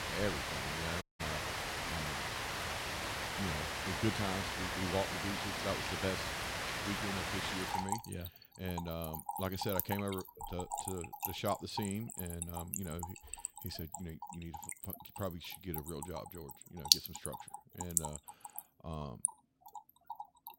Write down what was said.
everything. You know, and uh um. You know, at good times. We, we walked the beaches. That was the best weekend of this year for me. Yeah. And um, like I said, I came over to, to the shop, the seam, and um, you know, he, he said, you know, you need to you probably should get a real job, George. You know, get some structure. And uh, um,